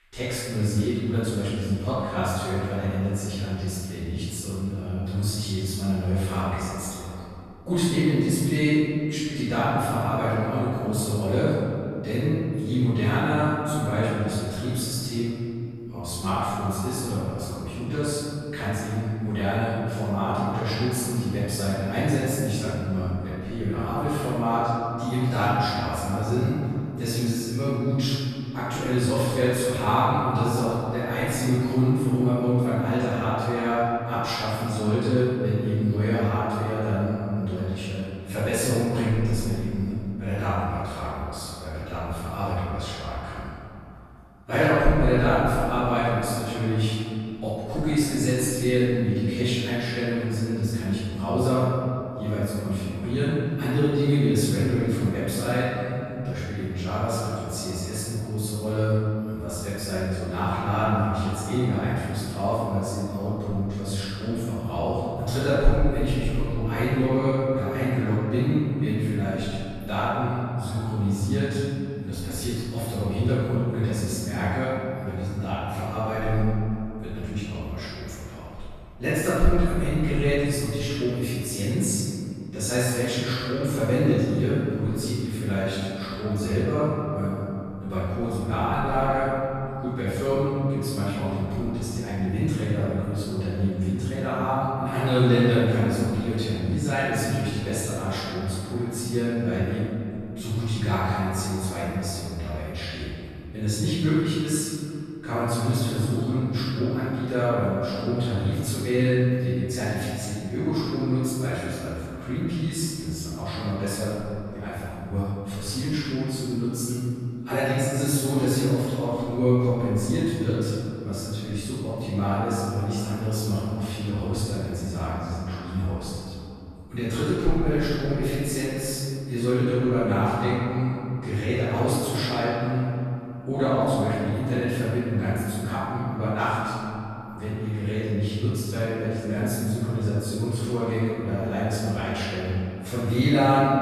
Text nur seht oder zum Beispiel diesen Podcast hört, weil da ändert sich am Display nichts und äh, da muss nicht jedes Mal eine neue Farbe gesetzt werden. Gut, neben dem Display spielt die Datenverarbeitung auch eine große Rolle, denn je moderner zum Beispiel das Betriebssystem eures Smartphones ist oder eures Computers, kann es eben moderne Formate unterstützen, die Webseiten einsetzen. Ich sage nur mal WebP oder AWIF-Format, die eben datensparsamer sind, deswegen ist es immer gut aktuelle Software zu haben und das ist auch der einzige Grund, warum man irgendwann alte Hardware abschaffen sollte, wenn eben neue Hardware dann eine deutliche Verbesserung bringt, dass man eben bei der Datenübertragung was oder bei Datenverarbeitung was sparen kann. Weiterer Punkt bei der Datenverarbeitung ist natürlich, ob Cookies gesetzt werden, wie die Cache-Einstellungen sind, das kann ich im Browser jeweils konfigurieren. Andere Dinge wie das Rendering von Webseiten, da spielt eben JavaScript und CSS eine große Rolle. Und was Webseiten so nachladen, da habe ich jetzt weniger Einfluss drauf. Aber das ist eben auch ein Punkt, was Strom verbraucht. Und dritter Punkt, wenn ich mich irgendwo einlogge oder eingeloggt bin, werden vielleicht Daten synchronisiert. Und das passiert oft auch im Hintergrund, ohne dass ich es merke. Und bei diesen Datenverarbeitungen wird natürlich auch immer Strom verbraucht. Letzter Punkt am Endgerät ist noch die Stromeffizienz. Das heißt, welchen Strom verwendet ihr? Produziert ihr vielleicht Strom selber über eine Balkonsolaranlage? Gut, bei Firmen gibt es manchmal auch den Punkt, dass die eigene Windräder oder größere Unternehmen Windräder haben. In anderen Ländern kann das auch Geothermie sein. Das ist natürlich die beste Art, Strom zu produzieren, weil eben so gut wie gar keine CO2-Emissionen dabei entstehen. Wenn das nicht möglich ist kann man zumindest versuchen, einen Stromanbieter oder einen Stromtarif zu wählen, der eben zertifizierten Ökostrom nutzt, beispielsweise von Greenpeace. Das ist dann auch schon mal besser, wie einfach nur fossilen Strom zu benutzen. Allerdings ist es so, dass hier oft auch nur kompensiert wird, was natürlich suboptimal ist, aber nichts anderes machen auch viele Hoster, wenn sie sagen, sie sind green-hosted. Und der dritte Punkt bei der Stromeffizienz, ihr solltet darüber nachdenken, Geräte auszuschalten. Oder auch zum Beispiel die Internetverbindung ganz zu kappen über Nacht, wenn ihr Geräte nicht nutzt, weil bei diesen ganzen Synchronisationsvorgängen oder allein das Bereitstellen von WLAN